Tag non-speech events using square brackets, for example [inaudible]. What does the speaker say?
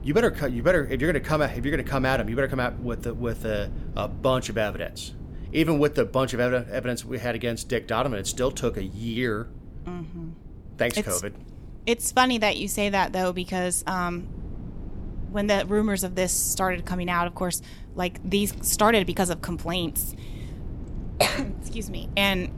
you better cut you better if you're going to come at, if you're going to come at him, you better come out with a, with a, a bunch of evidence. Even with the bunch of ev- evidence we had against Dick Donovan, it still took a year. Mm-hmm. Thanks, it's, COVID. It's funny that you say that though, because um, when the rumors of this started coming out, of course, like these started because of complaints. [coughs] Excuse me and.